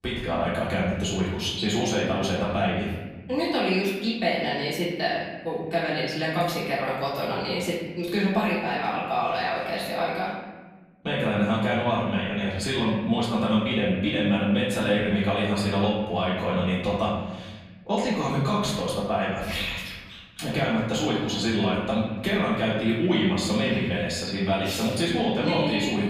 pitkä aikaa käymättä suihkussa? Siis useita, useita päiviä? No, nyt oli just kipeänä, niin sitten kun kävelin sille kaksin kotona, niin sit, mut kyllä se pari päivää alkaa olla ja oikeasti aika. Meikäläinenhän on käynyt armeijan ja silloin muistan tämän pidemmän, pidemmän metsäleiri, mikä oli ihan siinä loppuaikoina, niin tota, oltiinkohan me 12 päivää? Herraju käymättä suihkussa silloin, että kerran käytiin uimassa merivedessä siinä välissä, mutta siis muuten ne. me oltiin suih-